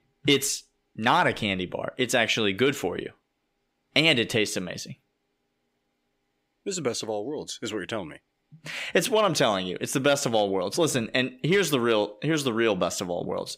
it's not a candy bar. It's actually good for you. And it tastes amazing. This is the best of all worlds, is what you're telling me. It's what I'm telling you. It's the best of all worlds. Listen, and here's the real here's the real best of all worlds